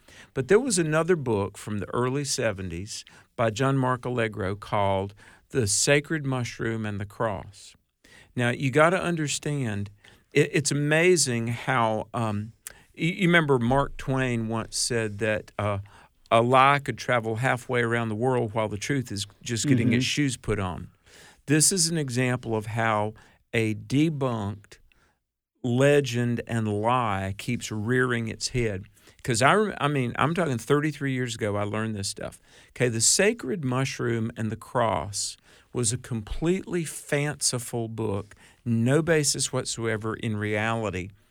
but there was another book from the early seventies by John Mark Allegro called "The Sacred Mushroom and the Cross." Now you got to understand; it, it's amazing how. Um, you remember mark twain once said that uh, a lie could travel halfway around the world while the truth is just getting mm-hmm. its shoes put on this is an example of how a debunked legend and lie keeps rearing its head because I, rem- I mean i'm talking 33 years ago i learned this stuff okay the sacred mushroom and the cross was a completely fanciful book no basis whatsoever in reality